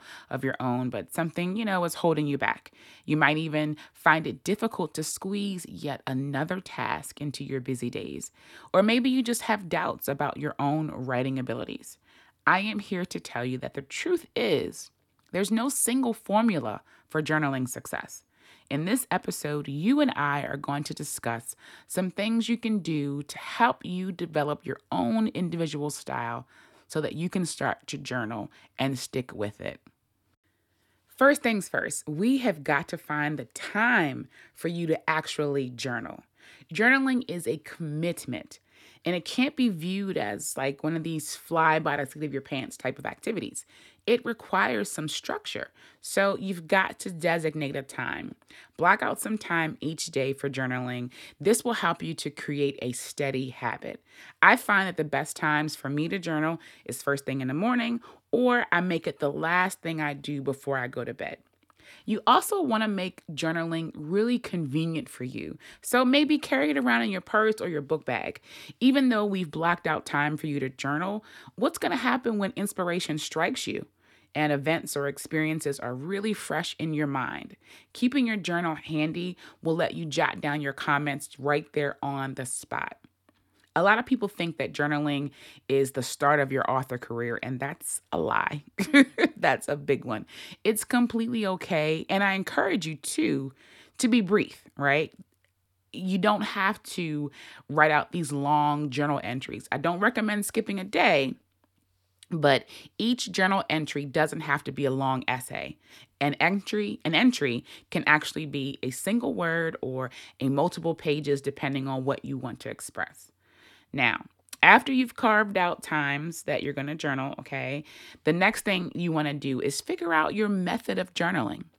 of your own, but something, you know, is holding you back. You might even find it difficult to squeeze yet another task into your busy days. Or maybe you just have doubts about your own writing abilities. I am here to tell you that the truth is, there's no single formula for journaling success. In this episode, you and I are going to discuss some things you can do to help you develop your own individual style so that you can start to journal and stick with it. First things first, we have got to find the time for you to actually journal. Journaling is a commitment and it can't be viewed as like one of these fly by the seat of your pants type of activities. It requires some structure. So you've got to designate a time. Block out some time each day for journaling. This will help you to create a steady habit. I find that the best times for me to journal is first thing in the morning, or I make it the last thing I do before I go to bed. You also want to make journaling really convenient for you. So maybe carry it around in your purse or your book bag. Even though we've blocked out time for you to journal, what's going to happen when inspiration strikes you and events or experiences are really fresh in your mind? Keeping your journal handy will let you jot down your comments right there on the spot. A lot of people think that journaling is the start of your author career and that's a lie. that's a big one. It's completely okay and I encourage you to to be brief, right? You don't have to write out these long journal entries. I don't recommend skipping a day, but each journal entry doesn't have to be a long essay. An entry an entry can actually be a single word or a multiple pages depending on what you want to express. Now, after you've carved out times that you're gonna journal, okay, the next thing you wanna do is figure out your method of journaling.